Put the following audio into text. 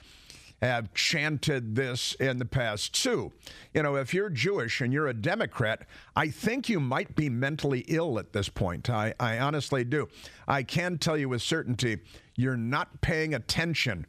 have chanted this in the past too you know if you're jewish and you're a democrat i think you might be mentally ill at this point I, I honestly do i can tell you with certainty you're not paying attention